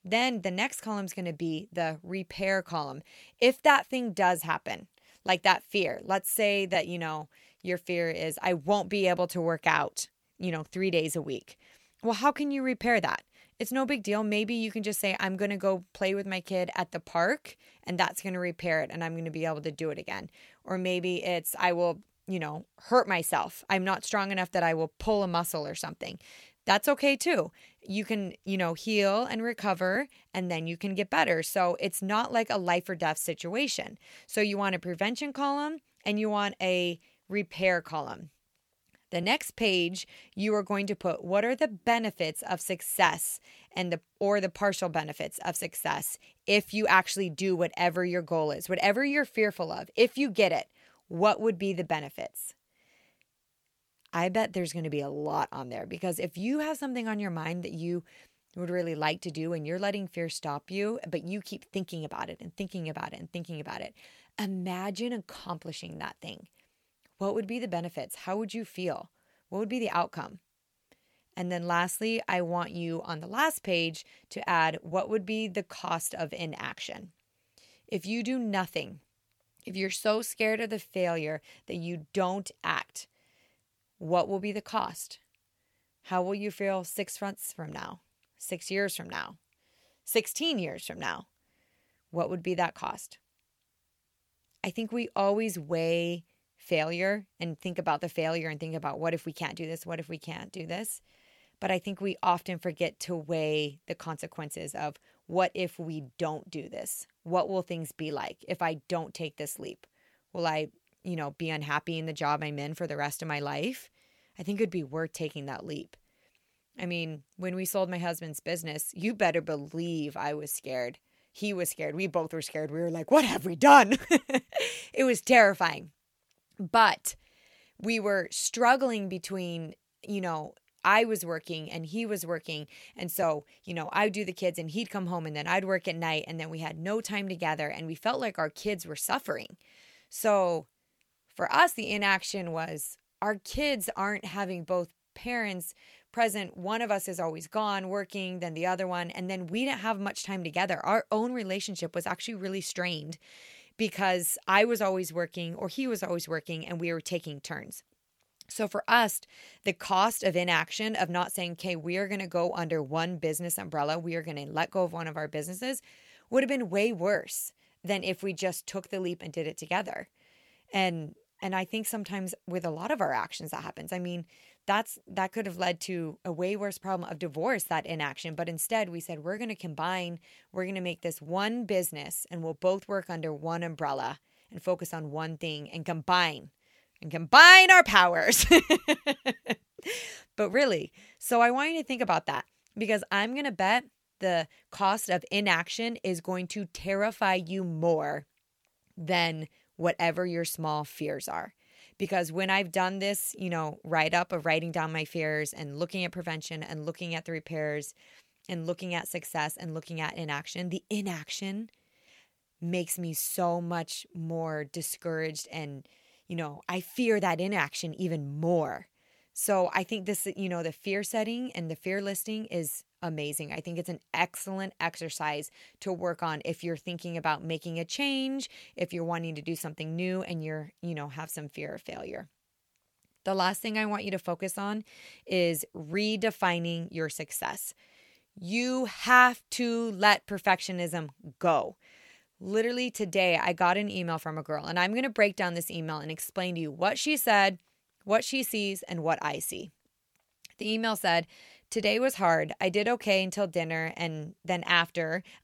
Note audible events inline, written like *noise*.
then the next column is going to be the repair column if that thing does happen like that fear let's say that you know your fear is i won't be able to work out you know three days a week well how can you repair that it's no big deal maybe you can just say i'm going to go play with my kid at the park and that's going to repair it and i'm going to be able to do it again or maybe it's i will you know, hurt myself. I'm not strong enough that I will pull a muscle or something. That's okay too. You can, you know, heal and recover and then you can get better. So it's not like a life or death situation. So you want a prevention column and you want a repair column. The next page you are going to put what are the benefits of success and the or the partial benefits of success if you actually do whatever your goal is, whatever you're fearful of, if you get it. What would be the benefits? I bet there's going to be a lot on there because if you have something on your mind that you would really like to do and you're letting fear stop you, but you keep thinking about it and thinking about it and thinking about it, imagine accomplishing that thing. What would be the benefits? How would you feel? What would be the outcome? And then lastly, I want you on the last page to add what would be the cost of inaction? If you do nothing, if you're so scared of the failure that you don't act, what will be the cost? How will you feel six months from now, six years from now, 16 years from now? What would be that cost? I think we always weigh failure and think about the failure and think about what if we can't do this, what if we can't do this. But I think we often forget to weigh the consequences of. What if we don't do this? What will things be like if I don't take this leap? Will I, you know, be unhappy in the job I'm in for the rest of my life? I think it'd be worth taking that leap. I mean, when we sold my husband's business, you better believe I was scared. He was scared. We both were scared. We were like, what have we done? *laughs* it was terrifying. But we were struggling between, you know, I was working and he was working. And so, you know, I'd do the kids and he'd come home and then I'd work at night and then we had no time together and we felt like our kids were suffering. So for us, the inaction was our kids aren't having both parents present. One of us is always gone working, then the other one. And then we didn't have much time together. Our own relationship was actually really strained because I was always working or he was always working and we were taking turns so for us the cost of inaction of not saying okay we are going to go under one business umbrella we are going to let go of one of our businesses would have been way worse than if we just took the leap and did it together and, and i think sometimes with a lot of our actions that happens i mean that's that could have led to a way worse problem of divorce that inaction but instead we said we're going to combine we're going to make this one business and we'll both work under one umbrella and focus on one thing and combine and combine our powers. *laughs* but really, so I want you to think about that because I'm going to bet the cost of inaction is going to terrify you more than whatever your small fears are. Because when I've done this, you know, write up of writing down my fears and looking at prevention and looking at the repairs and looking at success and looking at inaction, the inaction makes me so much more discouraged and. You know, I fear that inaction even more. So I think this, you know, the fear setting and the fear listing is amazing. I think it's an excellent exercise to work on if you're thinking about making a change, if you're wanting to do something new and you're, you know, have some fear of failure. The last thing I want you to focus on is redefining your success. You have to let perfectionism go. Literally today, I got an email from a girl, and I'm going to break down this email and explain to you what she said, what she sees, and what I see. The email said, Today was hard. I did okay until dinner, and then after,